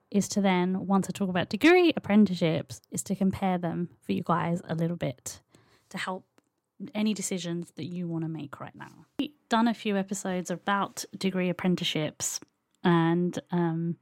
is to then, once I talk about degree apprenticeships, is to compare them for you guys a little bit to help any decisions that you want to make right now. We've done a few episodes about degree apprenticeships, and um,